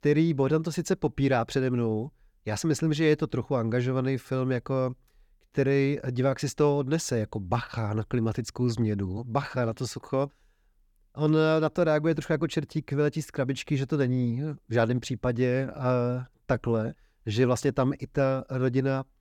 Bohdan to sice popírá přede mnou, já si myslím, že je to trochu angažovaný film, jako který divák si z toho odnese, jako bacha na klimatickou změnu, bacha na to sucho. On na to reaguje trošku jako čertík, vyletí z krabičky, že to není v žádném případě a takhle, že vlastně tam i ta rodina,